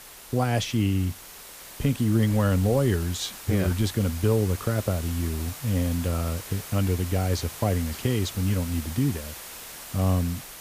flashy Pinky ring wearing lawyers who yeah. are just going to bill the crap out of you, and uh, under the guise of fighting the case, when you don't need to do that. Um,